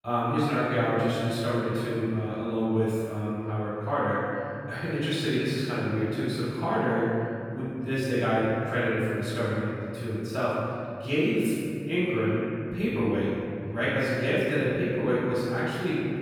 Um, he was an archaeologist who discovered the tomb uh, along with um, Howard Carter. Interestingly, this is kind of weird too. So Carter, who is the guy credited for discovering the tomb itself, gave Ingram paperweight right as a gift, and a paperweight was actually